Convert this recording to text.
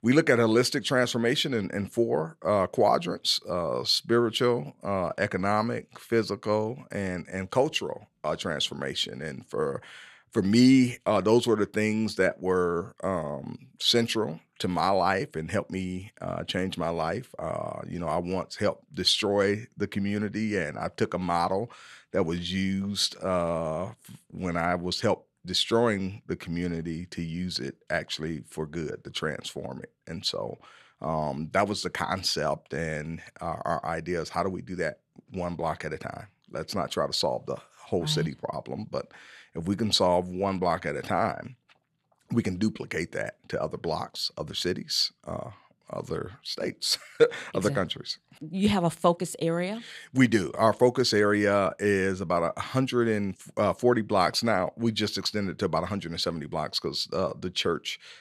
we look at holistic transformation in, in four uh, quadrants: uh, spiritual, uh, economic, physical, and and cultural uh, transformation. And for for me, uh, those were the things that were um, central to my life and helped me uh, change my life. Uh, you know, I once helped destroy the community, and I took a model that was used uh, when I was helped destroying the community to use it actually for good, to transform it. And so um, that was the concept, and our, our idea is how do we do that one block at a time? Let's not try to solve the whole city problem, but... If we can solve one block at a time, we can duplicate that to other blocks, other cities, uh, other states, exactly. other countries. You have a focus area. We do. Our focus area is about 140 blocks. Now we just extended it to about 170 blocks because uh, the church uh,